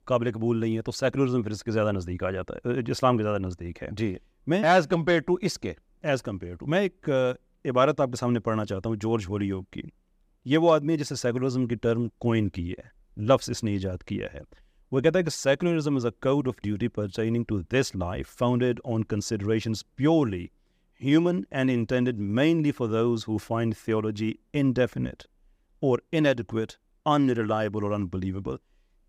قابل قبول نہیں ہے تو سیکولرزم پھر اس کے زیادہ نزدیک آ جاتا ہے اسلام کے زیادہ نزدیک ہے جی میں ایز کمپیئر ٹو اس کے ایز کمپیئر ٹو میں ایک عبارت آپ کے سامنے پڑھنا چاہتا ہوں جورج کی یہ وہ آدمی جسے کوائن کی ہے لفظ اس نے ایجاد کیا ہے وہ کہتا ہے انبلیویبل